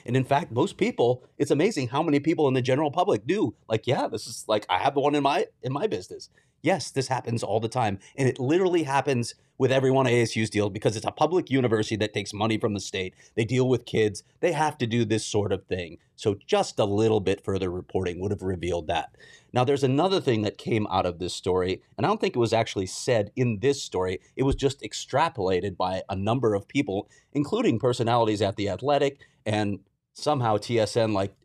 and in fact, most people. It's amazing how many people in the general public do like, "Yeah, this is like I have the one in my in my business." Yes, this happens all the time. And it literally happens with everyone at ASU's deal because it's a public university that takes money from the state. They deal with kids. They have to do this sort of thing. So just a little bit further reporting would have revealed that. Now, there's another thing that came out of this story. And I don't think it was actually said in this story, it was just extrapolated by a number of people, including personalities at the athletic and somehow TSN, like